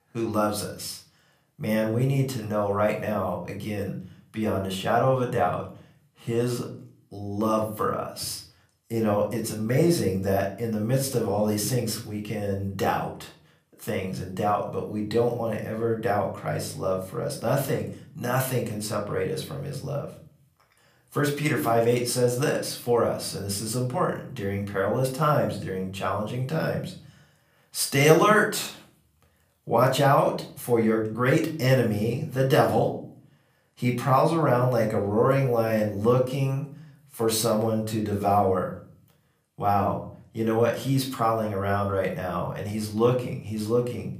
who loves us. Man, we need to know right now, again, beyond a shadow of a doubt, his love for us you know it's amazing that in the midst of all these things we can doubt things and doubt but we don't want to ever doubt Christ's love for us nothing nothing can separate us from his love first peter 5:8 says this for us and this is important during perilous times during challenging times stay alert watch out for your great enemy the devil he prowls around like a roaring lion looking for someone to devour Wow, you know what? He's prowling around right now and he's looking. He's looking.